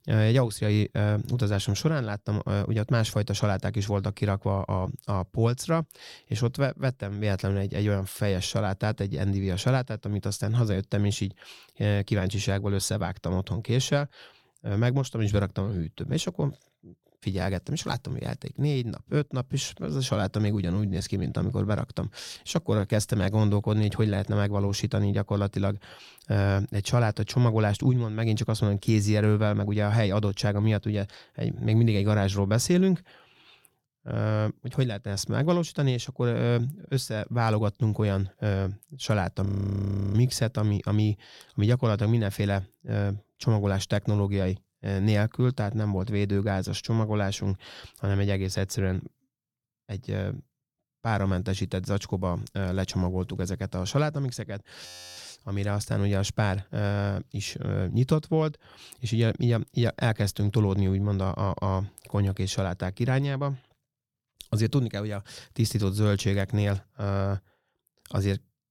Egy ausztriai utazásom során láttam, hogy ott másfajta saláták is voltak kirakva a, a polcra, és ott vettem véletlenül egy, egy olyan fejes salátát, egy endivia salátát, amit aztán hazajöttem, és így kíváncsiságból összevágtam otthon késsel, megmostam, és beraktam a hűtőbe, és akkor figyelgettem, és láttam, hogy játék négy nap, öt nap, és ez a saláta még ugyanúgy néz ki, mint amikor beraktam. És akkor kezdtem el gondolkodni, hogy hogy lehetne megvalósítani gyakorlatilag egy család, csomagolást, úgymond megint csak azt mondom, kézi erővel, meg ugye a hely adottsága miatt, ugye még mindig egy garázsról beszélünk, hogy hogy lehetne ezt megvalósítani, és akkor összeválogattunk olyan salátta mixet, ami, ami, ami gyakorlatilag mindenféle csomagolás technológiai nélkül, tehát nem volt védőgázas csomagolásunk, hanem egy egész egyszerűen egy páramentesített zacskóba lecsomagoltuk ezeket a salátamixeket, amire aztán ugye a spár is nyitott volt, és így, így, így elkezdtünk tolódni úgymond a, a konyak és saláták irányába. Azért tudni kell, hogy a tisztított zöldségeknél azért